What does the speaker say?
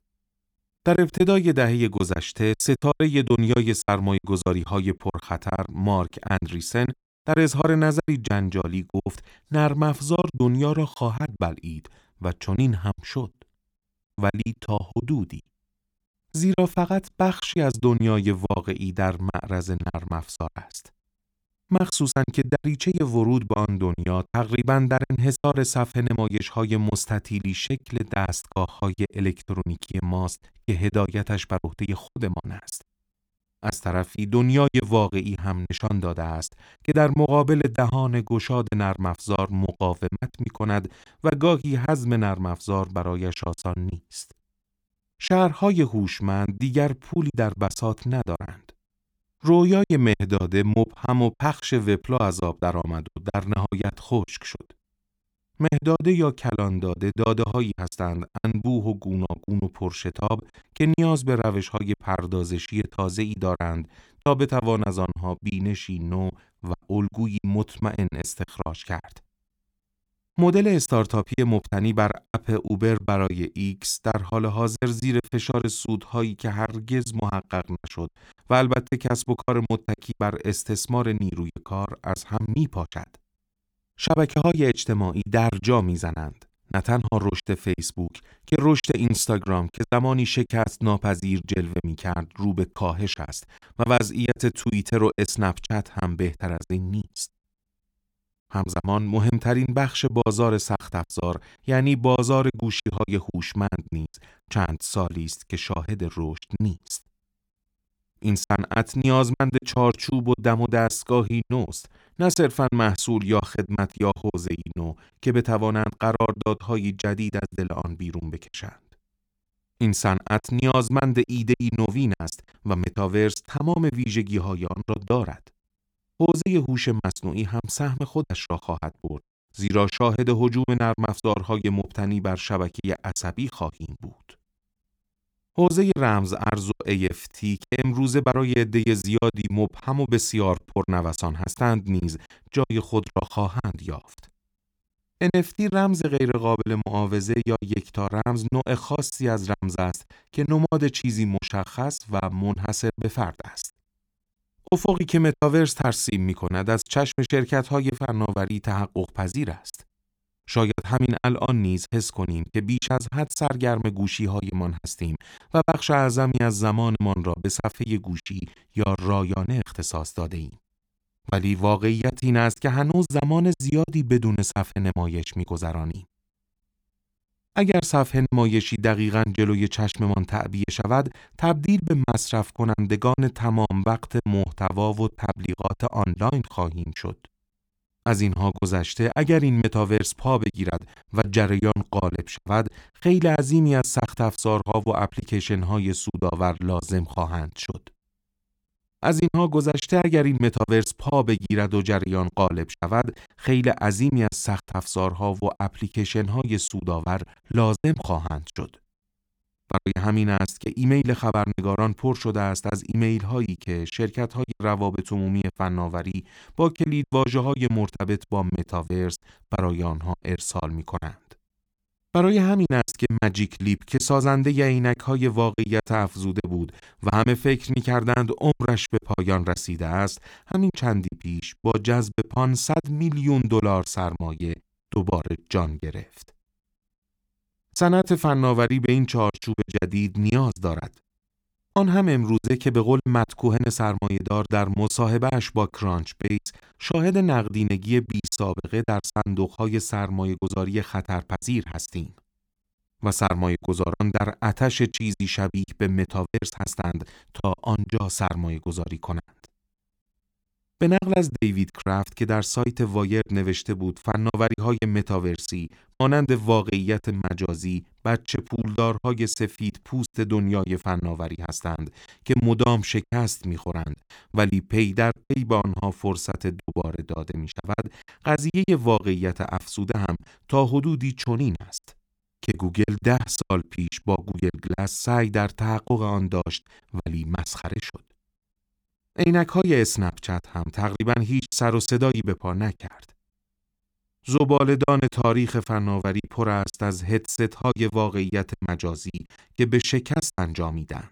در ابتدای دهه گذشته ستاره دنیای سرمایه های پرخطر مارک اندریسن در اظهار نظری جنجالی گفت نرمافزار دنیا را خواهد بلعید و چنین هم شد ولی تا حدودی زیرا فقط بخشی از دنیای واقعی در معرض نرمافزار است مخصوصا که دریچه ورود به آن دنیا تقریبا در انحصار صفحه نمایش های مستطیلی شکل دستگاه های الکترونیکی ماست که هدایتش بر عهده خودمان است. از طرفی دنیای واقعی هم نشان داده است که در مقابل دهان گشاد نرمافزار مقاومت می کند و گاهی حزم نرمافزار برایش آسان نیست. شهرهای هوشمند دیگر پولی در بساط ندارند. رویای مهداده مبهم و پخش وپلا از آب در آمد و در نهایت خشک شد. مهداده یا کلانداده داده هایی هستند انبوه و گوناگون و پرشتاب که نیاز به روش های پردازشی تازه ای دارند تا بتوان از آنها بینشی نو و الگویی مطمئن استخراج کرد. مدل استارتاپی مبتنی بر اپ اوبر برای ایکس در حال حاضر زیر فشار سودهایی که هرگز محقق نشد و البته کسب و کار متکی بر استثمار نیروی کار از هم می پاشد. شبکه های اجتماعی در جا می زنند. نه تنها رشد فیسبوک که رشد اینستاگرام که زمانی شکست ناپذیر جلوه می رو به کاهش است و وضعیت توییتر و اسنپچت هم بهتر از این نیست. همزمان مهمترین بخش بازار سخت افزار یعنی بازار گوشی های هوشمند نیز چند سالی است که شاهد رشد نیست. این صنعت نیازمند چارچوب و دم و دستگاهی نوست، نه صرفا محصول یا خدمت یا حوزه ای نو که بتوانند قراردادهای جدید از دل آن بیرون بکشند. این صنعت نیازمند ایدهی ای نوین است و متاورس تمام ویژگی آن را دارد. حوزه هوش مصنوعی هم سهم خودش را خواهد برد زیرا شاهد هجوم نرم افزارهای مبتنی بر شبکه ی عصبی خواهیم بود حوزه رمز ارز و ایفتی که امروزه برای عده زیادی مبهم و بسیار پرنوسان هستند نیز جای خود را خواهند یافت NFT رمز غیرقابل معاوضه یا یکتا رمز نوع خاصی از رمز است که نماد چیزی مشخص و منحصر به فرد است افقی که متاورس ترسیم می کند از چشم شرکت های فناوری تحقق پذیر است. شاید همین الان نیز حس کنیم که بیش از حد سرگرم گوشی های من هستیم و بخش اعظمی از زمانمان را به صفحه گوشی یا رایانه اختصاص داده ایم. ولی واقعیت این است که هنوز زمان زیادی بدون صفحه نمایش می گذارانیم. اگر صفحه نمایشی دقیقا جلوی چشممان تعبیه شود تبدیل به مصرف کنندگان تمام وقت محتوا و تبلیغات آنلاین خواهیم شد. از اینها گذشته اگر این متاورس پا بگیرد و جریان غالب شود خیلی عظیمی از سخت و اپلیکیشن سودآور لازم خواهند شد. از اینها گذشته اگر این متاورس پا بگیرد و جریان غالب شود خیلی عظیمی از سخت افزارها و اپلیکیشن سودآور لازم خواهند شد برای همین است که ایمیل خبرنگاران پر شده است از ایمیل هایی که شرکت های روابط عمومی فناوری با کلید های مرتبط با متاورس برای آنها ارسال می کنند. برای همین است که مجیک لیپ که سازنده ی های واقعیت افزوده بود و همه فکر می کردند عمرش به پایان رسیده است همین چندی پیش با جذب 500 میلیون دلار سرمایه دوباره جان گرفت. صنعت فناوری به این چارچوب جدید نیاز دارد آن هم امروزه که به قول متکوهن سرمایهدار در اش با کرانچ بیس شاهد نقدینگی بی سابقه در صندوقهای سرمایه گذاری خطرپذیر هستیم. و سرمایه گذاران در اتش چیزی شبیه به متاورس هستند تا آنجا سرمایه گذاری کنند. به نقل از دیوید کرافت که در سایت وایرد نوشته بود فناوری های متاورسی مانند واقعیت مجازی بچه پولدارهای سفید پوست دنیای فناوری هستند که مدام شکست میخورند ولی پی در پی به آنها فرصت دوباره داده می شود قضیه واقعیت افسوده هم تا حدودی چنین است که گوگل ده سال پیش با گوگل گلاس سعی در تحقق آن داشت ولی مسخره شد اینکهای های اسنپچت هم تقریبا هیچ سر و صدایی به پا نکرد زبالدان تاریخ فناوری پر است از هدست های واقعیت مجازی که به شکست